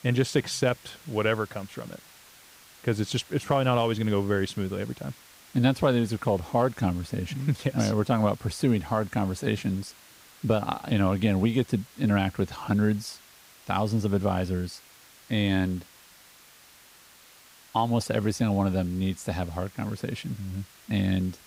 and just accept whatever comes from it. Because it's just, it's probably not always going to go very smoothly every time. And that's why these are called hard conversations. We're talking about pursuing hard conversations. But, you know, again, we get to interact with hundreds, thousands of advisors, and almost every single one of them needs to have a hard conversation. Mm -hmm. And